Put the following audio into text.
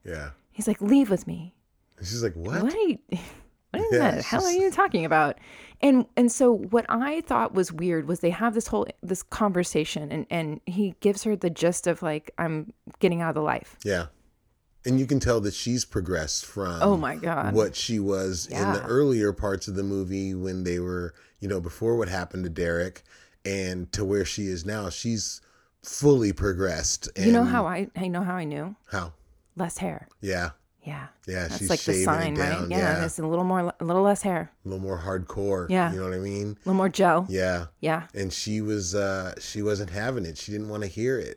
Anything. Yeah, he's like, "Leave with me." And she's like, "What?" what what yes. is that hell are you talking about and and so what i thought was weird was they have this whole this conversation and and he gives her the gist of like i'm getting out of the life yeah and you can tell that she's progressed from oh my God. what she was yeah. in the earlier parts of the movie when they were you know before what happened to derek and to where she is now she's fully progressed and you know how i i know how i knew how less hair yeah yeah. Yeah, that's she's like, the sign, it down. right? Yeah. It's yeah. a little more a little less hair. A little more hardcore. Yeah. You know what I mean? A little more Joe. Yeah. Yeah. And she was uh she wasn't having it. She didn't want to hear